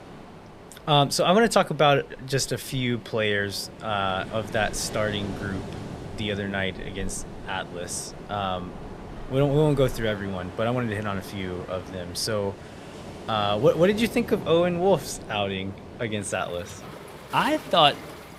Um, so I want to talk about just a few players uh, of that starting group. The other night against Atlas, um, we, don't, we won't go through everyone, but I wanted to hit on a few of them. So, uh, what, what did you think of Owen Wolf's outing against Atlas? I thought